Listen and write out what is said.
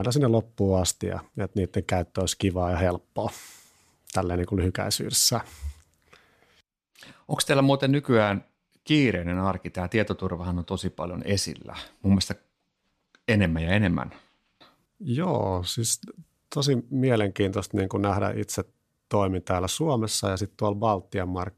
sinne loppuun asti. Ja, että niiden käyttö olisi kivaa ja helppoa tälleen niin lyhykäisyydessä. Onko teillä muuten nykyään Kiireinen arki. Tämä tietoturvahan on tosi paljon esillä. Mun mielestä enemmän ja enemmän. Joo, siis tosi mielenkiintoista niin kun nähdä itse toimin täällä Suomessa ja sitten tuolla Baltian